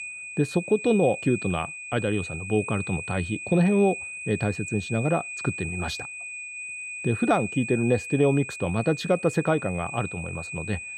でそことのキュートなアイダリオさんのボーカルとの対比この辺を大切にしながら作ってみましたで普段聴いてるねステレオミックスとはまた違った世界観があると思いますので